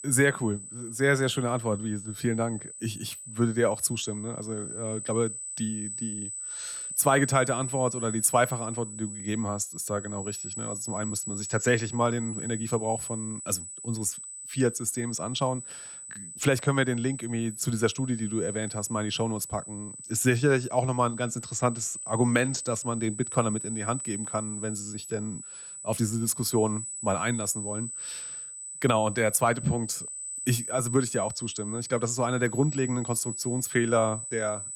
sehr cool, sehr, sehr schöne Antwort, Vielen Dank. Ich, ich würde dir auch zustimmen. Ne? Also, ich äh, glaube, die, die zweigeteilte Antwort oder die zweifache Antwort, die du gegeben hast, ist da genau richtig. Ne? Also zum einen müsste man sich tatsächlich mal den Energieverbrauch von also unseres Fiat-Systems anschauen. Vielleicht können wir den Link irgendwie zu dieser Studie, die du erwähnt hast, mal in die Shownotes packen. Ist sicherlich auch nochmal ein ganz interessantes Argument, das man den Bitcoiner mit in die Hand geben kann, wenn sie sich denn auf diese Diskussion mal einlassen wollen. Genau, und der zweite Punkt, ich, also würde ich dir auch zustimmen. Ne? Ich glaube, das ist so einer der grundlegenden Konstruktionsfehler der,